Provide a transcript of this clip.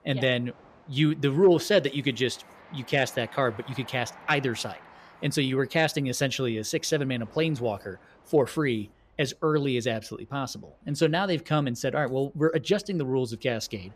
then you the rule said that you could just you cast that card, but you could cast either side, and so you were casting essentially a six seven mana planeswalker for free as early as absolutely possible, and so now they've come and said all right, well we're adjusting the rules of cascade,